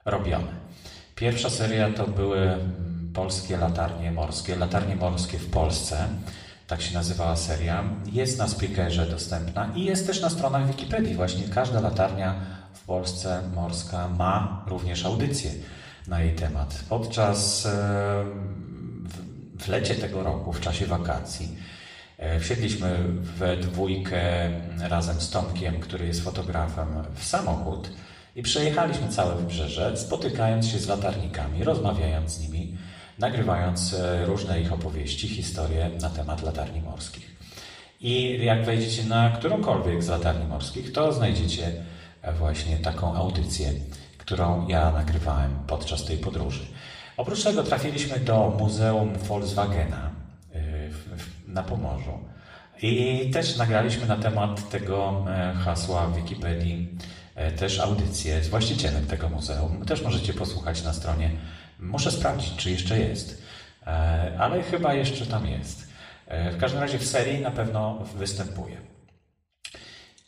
robione. Pierwsza seria to były polskie latarnie morskie, latarnie morskie w Polsce. Tak się nazywała seria, jest na sprikerze dostępna i jest też na stronach Wikipedii. Właśnie każda latarnia w Polsce morska ma. Również audycje na jej temat. Podczas w, w lecie tego roku, w czasie wakacji wsiedliśmy we dwójkę razem z Tomkiem, który jest fotografem w samochód, i przejechaliśmy całe wybrzeże, spotykając się z latarnikami, rozmawiając z nimi, nagrywając różne ich opowieści, historie na temat latarni morskich. I jak wejdziecie na którąkolwiek z latarni morskich, to znajdziecie właśnie taką audycję, którą ja nagrywałem podczas tej podróży. Oprócz tego trafiliśmy do Muzeum Volkswagena. W, w, na Pomorzu i też nagraliśmy na temat tego hasła w Wikipedii e, też audycję z właścicielem tego muzeum, też możecie posłuchać na stronie, muszę sprawdzić czy jeszcze jest e, ale chyba jeszcze tam jest e, w każdym razie w serii na pewno występuje